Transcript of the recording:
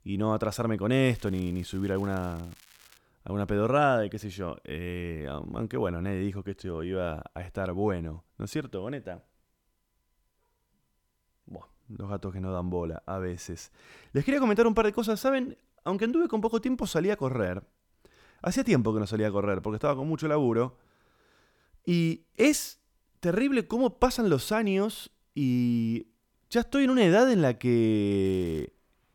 y no atrasarme con esto ni, ni subir alguna... ...alguna pedorrada y qué sé yo... Eh, ...aunque bueno, nadie dijo que esto iba a estar bueno... ...¿no es cierto, boneta? Bueno, los gatos que no dan bola, a veces... Les quería comentar un par de cosas, ¿saben? Aunque anduve con poco tiempo, salí a correr... ...hacía tiempo que no salía a correr... ...porque estaba con mucho laburo... ...y es terrible cómo pasan los años... ...y ya estoy en una edad en la que...